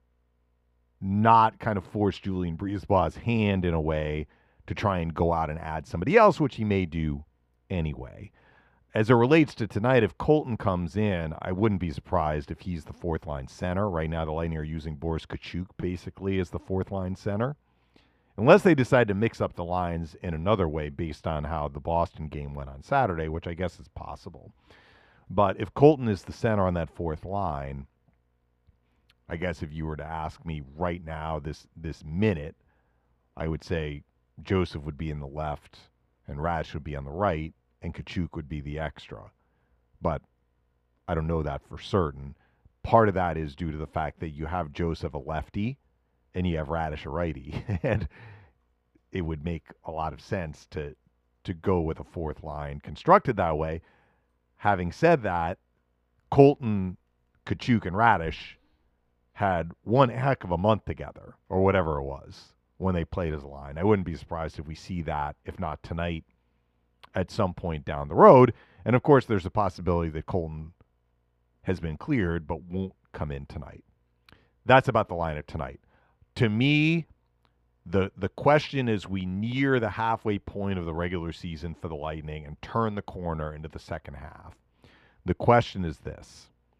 not kind of force Julian Briesbach's hand in a way to try and go out and add somebody else, which he may do anyway. As it relates to tonight, if Colton comes in, I wouldn't be surprised if he's the fourth line center. Right now, the Lightning are using Boris Kachuk basically as the fourth line center. Unless they decide to mix up the lines in another way based on how the Boston game went on Saturday, which I guess is possible. But if Colton is the center on that fourth line, I guess if you were to ask me right now, this, this minute, I would say Joseph would be in the left and Rash would be on the right and Kachuk would be the extra. But I don't know that for certain. Part of that is due to the fact that you have Joseph, a lefty. And you have Radish or Righty, and it would make a lot of sense to, to go with a fourth line constructed that way. Having said that, Colton, Kachuk, and Radish had one heck of a month together, or whatever it was, when they played as a line. I wouldn't be surprised if we see that, if not tonight, at some point down the road. And of course, there's a possibility that Colton has been cleared, but won't come in tonight. That's about the line of tonight. To me, the, the question is: we near the halfway point of the regular season for the Lightning and turn the corner into the second half. The question is: this,